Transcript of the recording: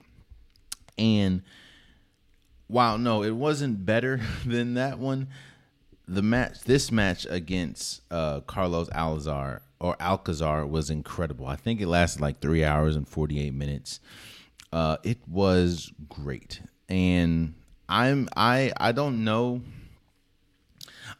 and wow no it wasn't better than that one the match this match against uh, carlos Alazar or alcazar was incredible i think it lasted like three hours and 48 minutes uh, it was great and i'm i i don't know